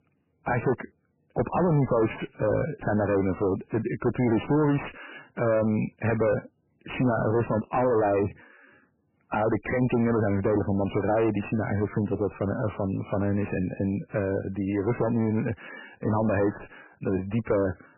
eigenlijk op alle niveaus uh, daar redenen voor. Cultuur historisch, um, hebben China en Rusland allerlei. Oude krenkingen. Er zijn ook delen van mansorijen die China eigenlijk vindt dat dat van, van, van hen is en, en uh, die Rusland nu in, in handen heeft. Er is diepe